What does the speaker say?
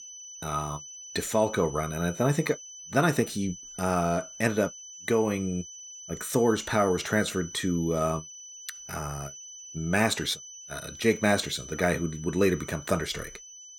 uh, Defalco run, and then I think then I think he uh, ended up going like Thor's power was transferred to. Uh, uh masterson uh jake masterson the guy who would later become thunderstrike